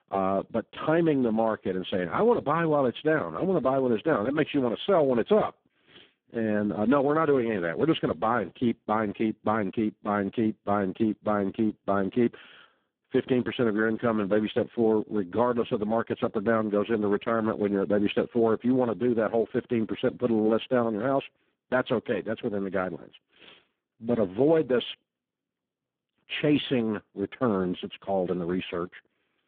Uh, but timing the market and saying I want to buy while it's down, I want to buy when it's down. That makes you want to sell when it's up. And uh, no, we're not doing any of that. We're just going to buy and keep, buy and keep, buy and keep, buy and keep, buy and keep, buy and keep, buy and keep. 15% of your income in baby step four, regardless of the market's up or down, goes into retirement when you're at baby step four. If you want to do that whole 15%, put a little less down on your house, that's okay. That's within the guidelines. But avoid this chasing returns, it's called in the research.